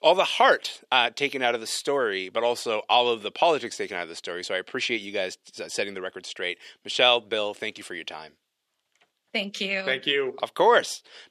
all the heart uh, taken out of the story, but also all of the politics taken out of the story. So I appreciate you guys t- setting the record straight. Michelle, Bill, thank you for your time. Thank you. Thank you. Of course.